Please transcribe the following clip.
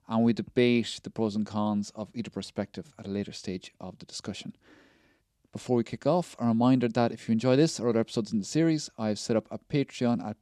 And we debate the pros and cons of either perspective at a later stage of the discussion. Before we kick off, a reminder that if you enjoy this or other episodes in the series, I've set up a Patreon at